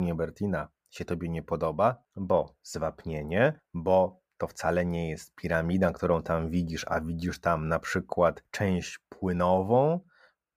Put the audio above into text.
Bertina się Tobie nie podoba, bo zwapnienie, bo to wcale nie jest piramida, którą tam widzisz, a widzisz tam na przykład część płynową,